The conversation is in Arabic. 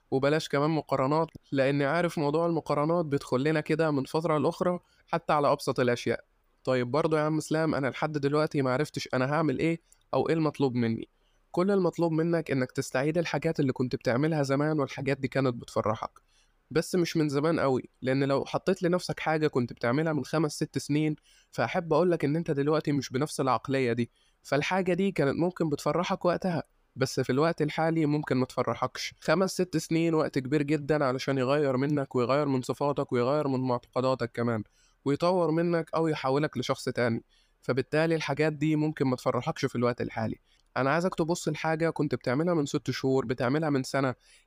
وبلاش كمان مقارنات لان عارف موضوع المقارنات بتخلينا كده من فتره لاخرى حتى على ابسط الاشياء طيب برده يا عم اسلام انا لحد دلوقتي معرفتش انا هعمل ايه او ايه المطلوب مني كل المطلوب منك انك تستعيد الحاجات اللي كنت بتعملها زمان والحاجات دي كانت بتفرحك بس مش من زمان قوي لان لو حطيت لنفسك حاجة كنت بتعملها من خمس ست سنين فاحب اقولك ان انت دلوقتي مش بنفس العقلية دي فالحاجة دي كانت ممكن بتفرحك وقتها بس في الوقت الحالي ممكن ما تفرحكش خمس ست سنين وقت كبير جدا علشان يغير منك ويغير من صفاتك ويغير من معتقداتك كمان ويطور منك او يحولك لشخص تاني فبالتالي الحاجات دي ممكن ما تفرحكش في الوقت الحالي انا عايزك تبص لحاجه كنت بتعملها من ست شهور بتعملها من سنه